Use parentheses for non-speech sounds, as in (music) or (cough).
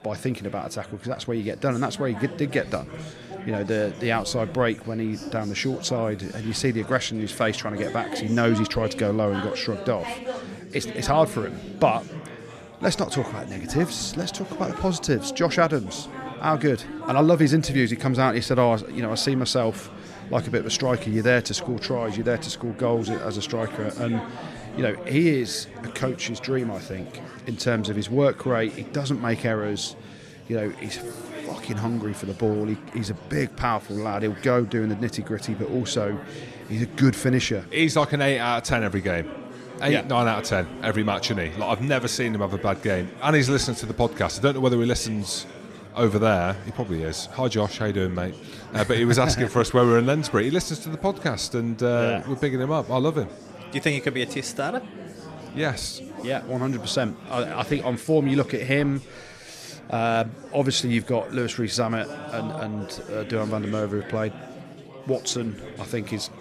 by thinking about a tackle because that's where you get done and that's where you get, did get done you know the the outside break when he down the short side and you see the aggression in his face trying to get back cuz he knows he's tried to go low and got shrugged off it's it's hard for him but let's not talk about negatives let's talk about the positives Josh Adams how good and I love his interviews he comes out and he said oh you know I see myself like a bit of a striker you're there to score tries you're there to score goals as a striker and you know he is a coach's dream I think in terms of his work rate he doesn't make errors you know he's Fucking hungry for the ball. He he's a big, powerful lad. He'll go doing the nitty gritty, but also he's a good finisher. He's like an eight out of ten every game, eight yeah. nine out of ten every match. isn't he like I've never seen him have a bad game. And he's listening to the podcast. I don't know whether he listens over there. He probably is. Hi Josh, how you doing, mate? Uh, but he was asking (laughs) for us where we we're in Lensbury. He listens to the podcast, and uh, yeah. we're picking him up. I love him. Do you think he could be a test starter? Yes. Yeah, one hundred percent. I think on form you look at him. Uh, obviously, you've got Lewis rees Zammit and, and uh, Duan van der Merwe who have played. Watson, I think, is